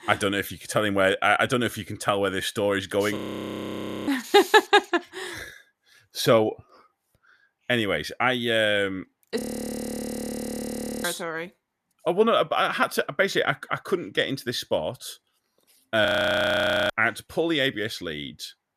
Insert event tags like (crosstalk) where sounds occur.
I don't know if you could tell him where I don't know if you can tell where this story is going (laughs) so anyways i um this chipwank territory i i had to basically I, I couldn't get into this spot and i had to pull the abs lead